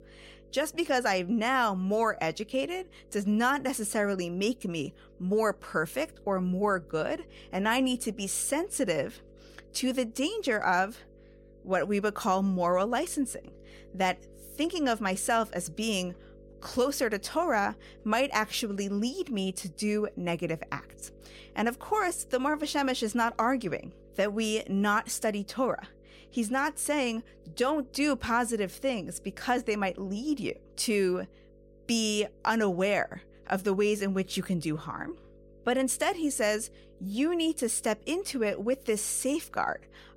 Just because I'm now more educated does not necessarily make me more perfect or more good. And I need to be sensitive to the danger of what we would call moral licensing that thinking of myself as being. Closer to Torah might actually lead me to do negative acts. And of course, the Marv is not arguing that we not study Torah. He's not saying don't do positive things because they might lead you to be unaware of the ways in which you can do harm. But instead, he says you need to step into it with this safeguard